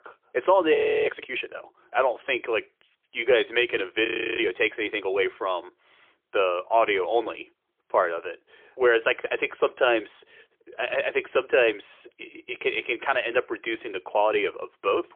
it's all the execution though i don't think like you guys making a video takes anything away from the audio only part of it whereas like i think sometimes I think sometimes it can it can kind of end up reducing the quality of, of both.